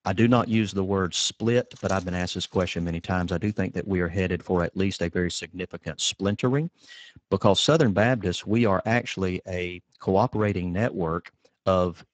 I do not use the word split, but I've been asked this question many times. I do think that we are headed for at least a very significant splintering because Southern Baptists, we are actually a cooperating network. Of